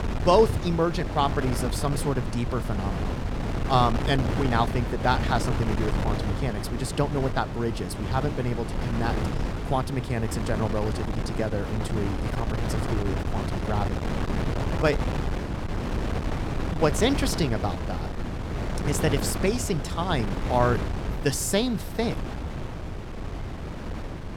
both emergent properties of some sort of deeper phenomenon, um, and we now think that that has something to do with quantum mechanics. We just don't know what that bridge is. We haven't been able to connect quantum mechanics and general relativity together into a, a comprehensive theory of quantum gravity. But what's interesting about that is that if space and time are the same thing.